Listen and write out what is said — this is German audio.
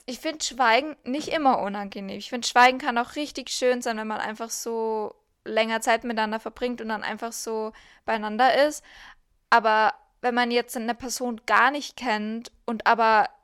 Ich finde Schweigen nicht immer unangenehm. Ich finde Schweigen kann auch richtig schön sein, wenn man einfach so Länger Zeit miteinander verbringt und dann einfach so beieinander ist. Aber wenn man jetzt eine Person gar nicht kennt und aber